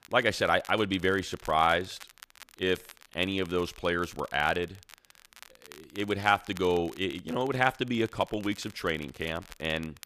like I said I, I would be very surprised if any of those players were added it would have to go it, you know it would have to be a couple weeks of training camp and